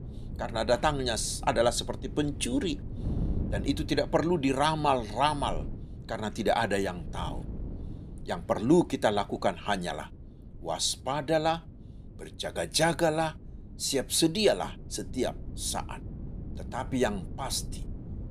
Karena datangnya adalah seperti pencuri. Dan itu tidak perlu diramal-ramal karena tidak ada yang tahu. Yang perlu kita lakukan hanyalah waspadalah, berjaga-jagalah, siap sedialah setiap saat. Tetapi yang pasti